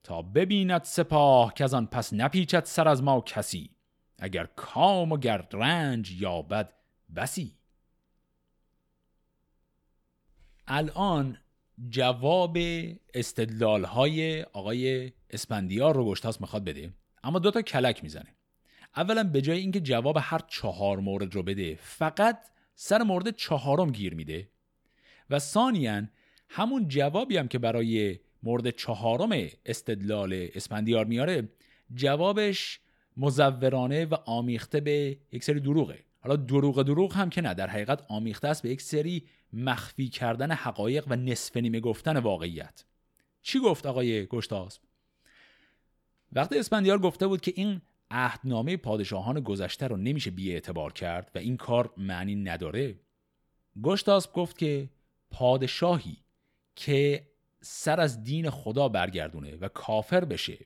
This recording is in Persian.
تا ببیند سپاه که از آن پس نپیچد سر از ما و کسی اگر کام و گرد رنج یا بد بسی الان جواب استدلال های آقای اسپندیار رو گشتاس میخواد بده اما دوتا کلک میزنه اولا به جای اینکه جواب هر چهار مورد رو بده فقط سر مورد چهارم گیر میده و ثانیا همون جوابی هم که برای مورد چهارم استدلال اسپندیار میاره جوابش مزورانه و آمیخته به یک سری دروغه حالا دروغ دروغ هم که نه در حقیقت آمیخته است به یک سری مخفی کردن حقایق و نصف نیمه گفتن واقعیت چی گفت آقای گشتاسب؟ وقتی اسپندیار گفته بود که این عهدنامه پادشاهان گذشته رو نمیشه بی اعتبار کرد و این کار معنی نداره گشتاسب گفت که پادشاهی که سر از دین خدا برگردونه و کافر بشه